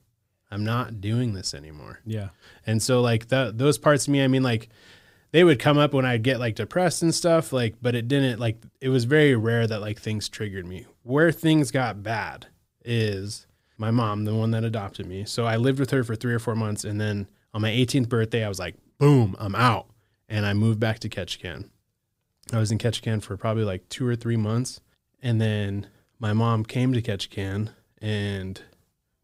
I'm not doing this anymore yeah and so like the, those parts of me I mean like they would come up when I'd get like depressed and stuff like but it didn't like it was very rare that like things triggered me where things got bad is my mom, the one that adopted me. So I lived with her for three or four months. And then on my 18th birthday, I was like, boom, I'm out. And I moved back to Ketchikan. I was in Ketchikan for probably like two or three months. And then my mom came to Ketchikan and